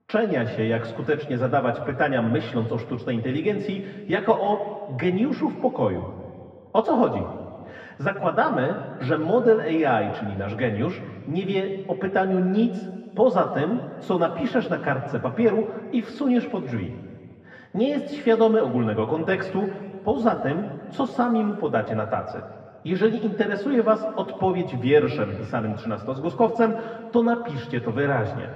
się, jak skutecznie zadawać pytania myśląc o sztucznej inteligencji, jako o geniuszu w pokoju. O co chodzi? Zakładamy, że model AI, czyli nasz geniusz, nie wie o pytaniu nic poza tym, co napiszesz na kartce papieru i wsuniesz pod drzwi. Nie jest świadomy ogólnego kontekstu poza tym, co sami mu podacie na tacy. Jeżeli interesuje Was odpowiedź wierszem pisanym trzynastosgłoskowcem, to napiszcie to wyraźnie.